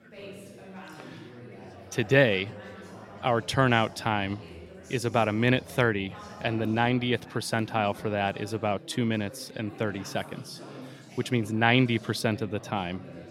Today, our turnout time is about a minute 30, and the 90th percentile for that is about two minutes and 30 seconds, which means 90% of the time